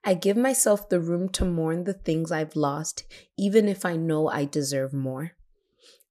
I give myself the room to mourn the things I've lost, even if I know I deserve more.